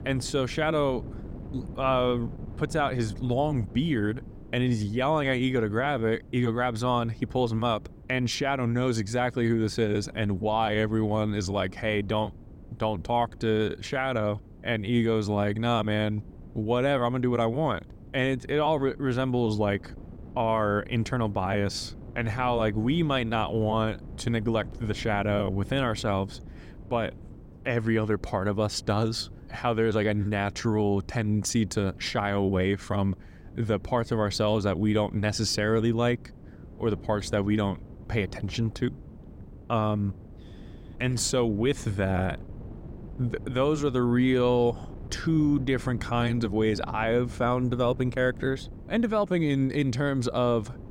and so Shadow uh, puts out his long beard, and he's yelling at Ego to grab it. Ego grabs on, he pulls him up, and Shadow knows exactly who this is and why everyone is like, "Hey, don't, don't talk to Shadow." And Ego's like, "Nah, man, whatever. I'm gonna do what I want." And it it all re- resembles like our internal bias and how like we might not want to neglect the shadow within ourselves, but every other part of us does how there's like a natural tendency to shy away from the parts of ourselves that we don't necessarily like or the parts that we don't pay attention to um and so with that th- those are the real two different kinds of ways i have found developing characters and developing in in terms of